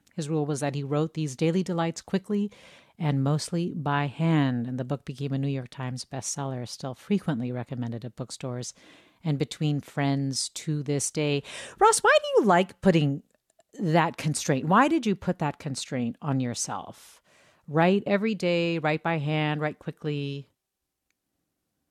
His rule was that he wrote these daily delights quickly and mostly by hand. And the book became a New York Times bestseller, still frequently recommended at bookstores and between friends to this day. Ross, why do you like putting that constraint? Why did you put that constraint on yourself? Write every day, write by hand, write quickly.